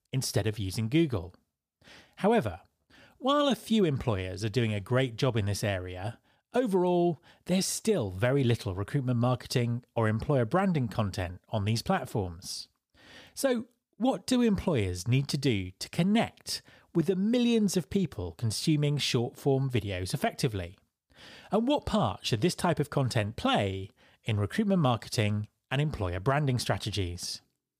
instead of using Google. However, while a few employers are doing a great job in this area, overall, there's still very little recruitment marketing or employer branding content on these platforms. So, what do employers need to do to connect with the millions of people consuming short form videos effectively? And what part should this type of content play in recruitment marketing and employer branding strategies?